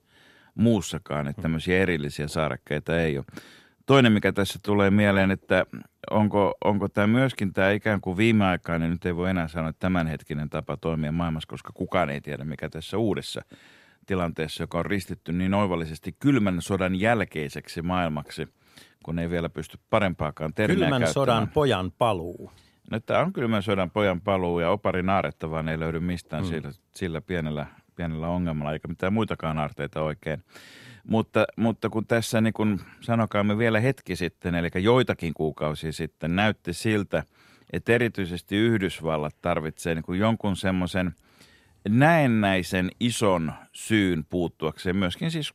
muussakaan, että tämmöisiä erillisiä saarakkeita ei ole. Toinen, mikä tässä tulee mieleen, että onko, onko tämä myöskin tämä ikään kuin viimeaikainen, niin nyt ei voi enää sanoa, että tämänhetkinen tapa toimia maailmassa, koska kukaan ei tiedä, mikä tässä uudessa tilanteessa, joka on ristitty niin oivallisesti kylmän sodan jälkeiseksi maailmaksi, kun ei vielä pysty parempaakaan terveen käyttämään. Kylmän sodan pojan paluu. No, on kylmän sodan pojan paluu ja opari vaan ei löydy mistään mm. sillä, sillä pienellä pienellä ongelmalla, eikä mitään muitakaan arteita oikein. Mutta, mutta kun tässä, niin kun me vielä hetki sitten, eli joitakin kuukausia sitten, näytti siltä, että erityisesti Yhdysvallat tarvitsee niin jonkun semmoisen näennäisen ison syyn puuttuakseen myöskin siis